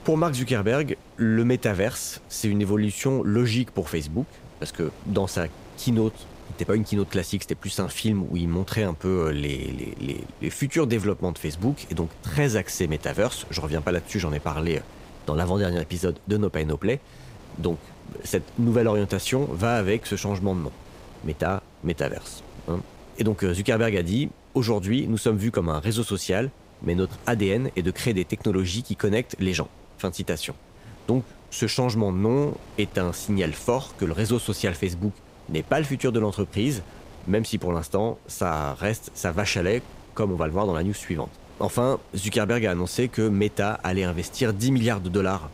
Pour Mark Zuckerberg, le métaverse c'est une évolution logique pour Facebook parce que dans sa keynote, qui n'était pas une keynote classique, c'était plus un film où il montrait un peu les, les, les, les futurs développements de Facebook et donc très axé métaverse. Je ne reviens pas là-dessus, j'en ai parlé dans l'avant-dernier épisode de No Pain No Play. Donc cette nouvelle orientation va avec ce changement de nom. Meta, metaverse. Hein. Et donc Zuckerberg a dit aujourd'hui, nous sommes vus comme un réseau social, mais notre ADN est de créer des technologies qui connectent les gens. Fin de citation. Donc ce changement non est un signal fort que le réseau social Facebook n'est pas le futur de l'entreprise, même si pour l'instant ça reste sa vache à lait, comme on va le voir dans la news suivante. Enfin, Zuckerberg a annoncé que Meta allait investir 10 milliards de dollars